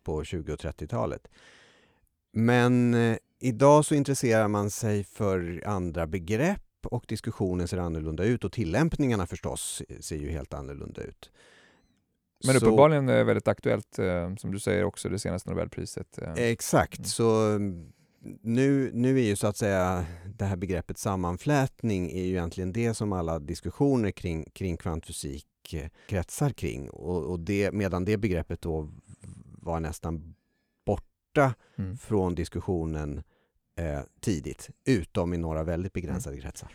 på 20 och 30-talet. Men idag så intresserar man sig för andra begrepp och diskussionen ser annorlunda ut och tillämpningarna förstås ser ju helt annorlunda ut. Men uppenbarligen är det väldigt aktuellt, som du säger, också det senaste nobelpriset. Exakt. Mm. så... Nu, nu är ju så att säga, det här begreppet sammanflätning är ju egentligen det som alla diskussioner kring, kring kvantfysik kretsar kring. Och, och det, medan det begreppet då var nästan borta mm. från diskussionen eh, tidigt, utom i några väldigt begränsade kretsar.